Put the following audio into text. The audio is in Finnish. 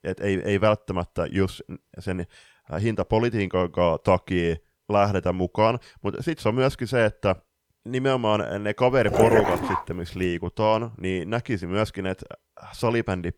ei, ei välttämättä just sen hintapolitiikan takia lähdetä mukaan, mutta sitten se on myöskin se, että nimenomaan ne kaveriporukat sitten, missä liikutaan, niin näkisi myöskin, että